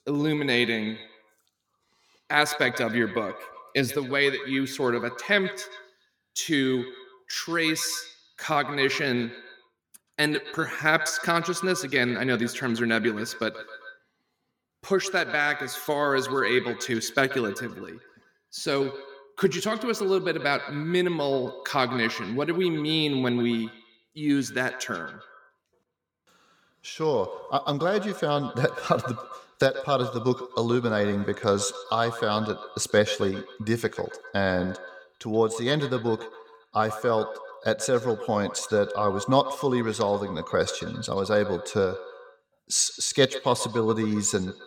illuminating aspect of your book is the way that you sort of attempt to trace cognition and perhaps consciousness again I know these terms are nebulous but push that back as far as we're able to speculatively so could you talk to us a little bit about minimal cognition what do we mean when we use that term sure I'm glad you found that part of the that part of the book illuminating because I found it especially difficult and towards the end of the book I felt at several points that I was not fully resolving the questions I was able to sketch possibilities and,